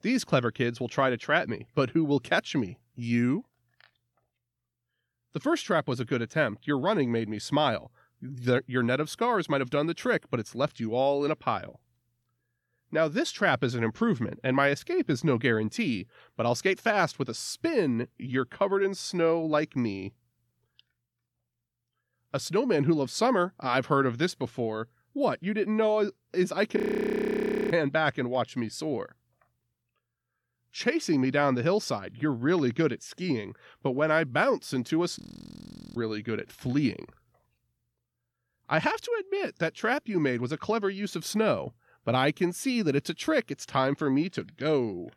These clever kids will try to trap me, but who will catch me? You. The first trap was a good attempt. Your running made me smile. The, your net of scars might have done the trick, but it's left you all in a pile. Now, this trap is an improvement, and my escape is no guarantee, but I'll skate fast with a spin. You're covered in snow like me. A snowman who loves summer, I've heard of this before. What you didn't know is I can Stand back and watch me soar. Chasing me down the hillside, you're really good at skiing, but when I bounce into a snowball, really good at fleeing. I have to admit that trap you made was a clever use of snow, but I can see that it's a trick. It's time for me to go.